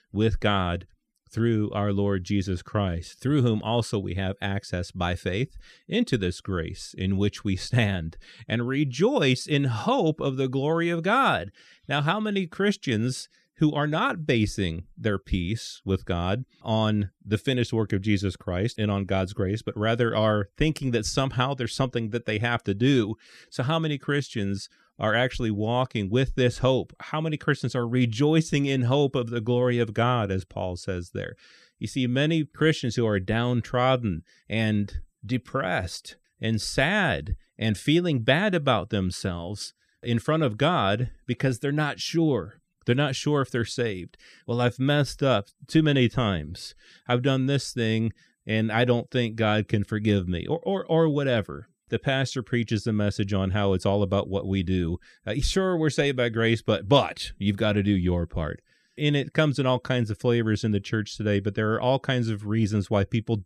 with God through our Lord Jesus Christ, through whom also we have access by faith into this grace in which we stand and rejoice in hope of the glory of God. Now, how many Christians who are not basing their peace with God on the finished work of Jesus Christ and on God's grace, but rather are thinking that somehow there's something that they have to do. So, how many Christians are actually walking with this hope? How many Christians are rejoicing in hope of the glory of God, as Paul says there? You see, many Christians who are downtrodden and depressed and sad and feeling bad about themselves in front of God because they're not sure. They're not sure if they're saved. Well, I've messed up too many times. I've done this thing and I don't think God can forgive me or, or, or whatever. The pastor preaches the message on how it's all about what we do. Uh, sure, we're saved by grace, but, but you've got to do your part. And it comes in all kinds of flavors in the church today, but there are all kinds of reasons why people